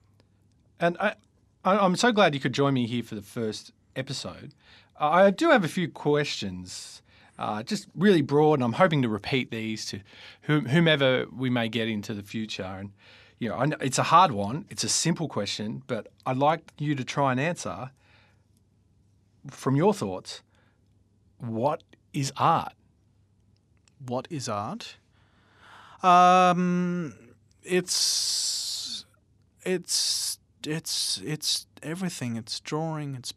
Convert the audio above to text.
and I, I, i'm so glad you could join me here for the first episode uh, i do have a few questions uh, just really broad and i'm hoping to repeat these to whomever we may get into the future and you know, it's a hard one. It's a simple question, but I'd like you to try and answer from your thoughts. What is art? What is art? Um, it's it's it's it's everything. It's drawing. It's